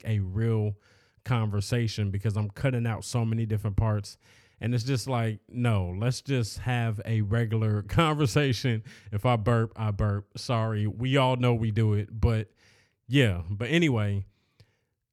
a real conversation because I'm cutting out so many different parts. And it's just like, no, let's just have a regular conversation. If I burp, I burp. Sorry. We all know we do it. But yeah. But anyway,